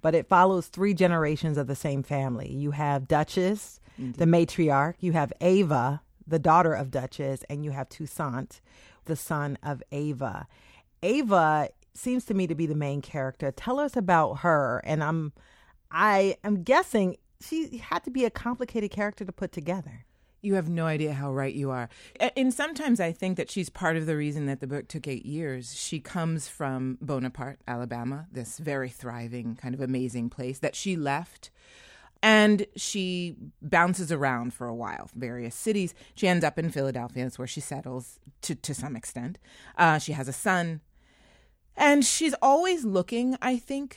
but it follows three generations of the same family. You have Duchess, Indeed. the matriarch, you have Ava, the daughter of Duchess, and you have Toussaint, the son of Ava. Ava seems to me to be the main character. Tell us about her. And I'm. I am guessing she had to be a complicated character to put together. You have no idea how right you are. And sometimes I think that she's part of the reason that the book took eight years. She comes from Bonaparte, Alabama, this very thriving, kind of amazing place that she left. And she bounces around for a while, various cities. She ends up in Philadelphia. That's where she settles to, to some extent. Uh, she has a son. And she's always looking, I think.